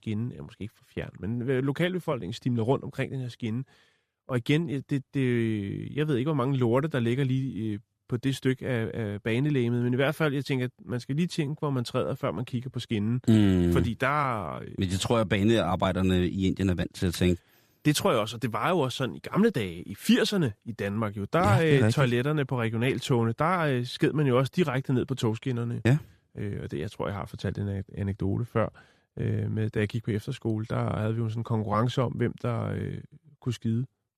ja, måske ikke fra fjern, men lokalbefolkningen stimler rundt omkring den her skinne. og igen det, det, jeg ved ikke hvor mange lorte, der ligger lige på det stykke af, af banedelen men i hvert fald jeg tænker at man skal lige tænke hvor man træder før man kigger på skinnen, mm. fordi der men det tror jeg at banearbejderne i Indien er vant til at tænke det tror jeg også og det var jo også sådan i gamle dage i 80'erne i Danmark jo der ja, er toiletterne på regionaltogene, der øh, sked man jo også direkte ned på togskinnerne. Ja. Og det, jeg tror, jeg har fortalt en anekdote før, men da jeg gik på efterskole, der havde vi jo sådan en konkurrence om, hvem der øh, kunne skide